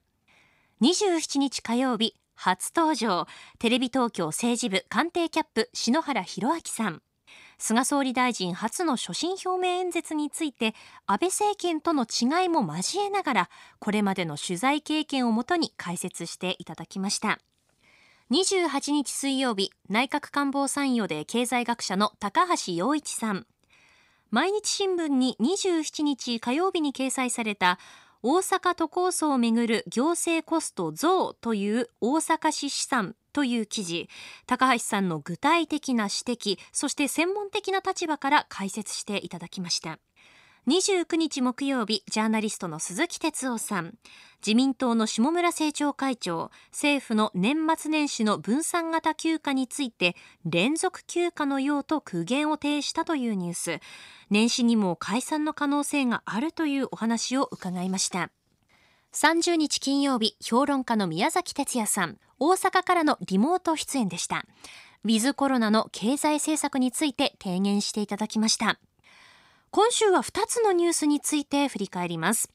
。27日火曜日、初登場、テレビ東京政治部官邸キャップ、篠原弘明さん。菅総理大臣初の所信表明演説について安倍政権との違いも交えながらこれまでの取材経験をもとに解説していただきました28日水曜日内閣官房参与で経済学者の高橋陽一さん毎日新聞に27日火曜日に掲載された大阪都構想をめぐる行政コスト増という大阪市資産という記事、高橋さんの具体的な指摘、そして専門的な立場から解説していただきました。29日木曜日、ジャーナリストの鈴木哲夫さん、自民党の下村政調会長、政府の年末年始の分散型休暇について、連続休暇のようと苦言を呈したというニュース、年始にも解散の可能性があるというお話を伺いました。30日金曜日、評論家の宮崎哲也さん、大阪からのリモート出演でした。ウィズコロナの経済政策について提言していただきました。今週は2つのニュースについて振り返ります